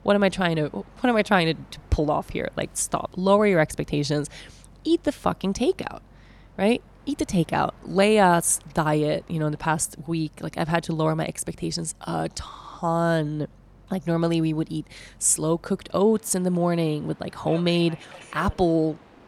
What am I trying to what am I trying to, to pull off here? Like stop. Lower your expectations. Eat the fucking takeout, right? eat the takeout. Leia's diet, you know, in the past week, like I've had to lower my expectations a ton. Like normally we would eat slow-cooked oats in the morning with like homemade